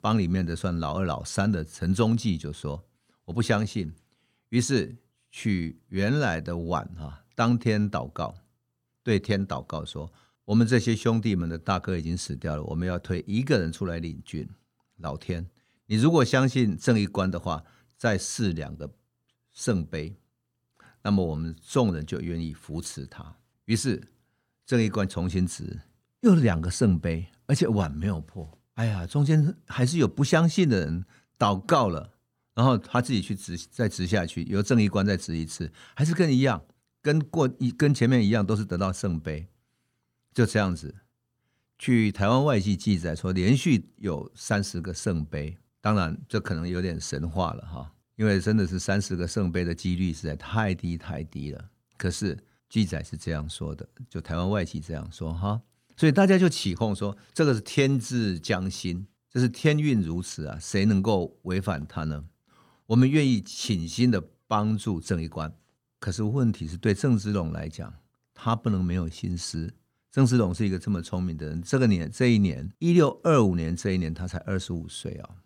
帮里面的算老二老三的陈忠济就说：“我不相信。”于是取原来的碗哈、啊，当天祷告，对天祷告说：“我们这些兄弟们的大哥已经死掉了，我们要推一个人出来领军。老天，你如果相信正义观的话，再试两个圣杯，那么我们众人就愿意扶持他。”于是，正义观重新执，又两个圣杯，而且碗没有破。哎呀，中间还是有不相信的人祷告了，然后他自己去执，再执下去，由正义观再执一次，还是跟一样，跟过一跟前面一样，都是得到圣杯。就这样子，据台湾外记记载说，连续有三十个圣杯，当然这可能有点神话了哈，因为真的是三十个圣杯的几率实在太低太低了。可是。记载是这样说的，就台湾外企这样说哈，所以大家就起哄说这个是天智将心，这是天运如此啊，谁能够违反他呢？我们愿意倾心的帮助郑一关可是问题是对郑芝龙来讲，他不能没有心思。郑芝龙是一个这么聪明的人，这个年这一年一六二五年这一年，他才二十五岁啊、哦